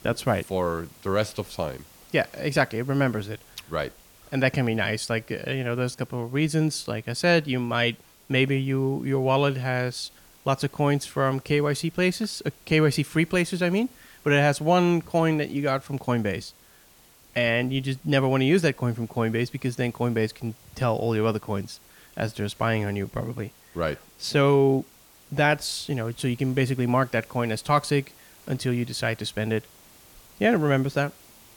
That's right. For the rest of time. Yeah, exactly. It remembers it. Right. And that can be nice. Like uh, you know, there's a couple of reasons. Like I said, you might maybe you your wallet has lots of coins from kyc places uh, kyc free places i mean but it has one coin that you got from coinbase and you just never want to use that coin from coinbase because then coinbase can tell all your other coins as they're spying on you probably right so that's you know so you can basically mark that coin as toxic until you decide to spend it yeah it remembers that